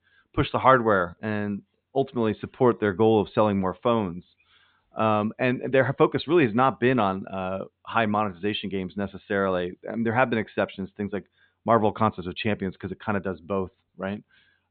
push the hardware and ultimately support their goal of selling more phones. Um, and their focus really has not been on uh high monetization games necessarily. I and mean, there have been exceptions, things like. Marvel concepts of champions because it kind of does both, right?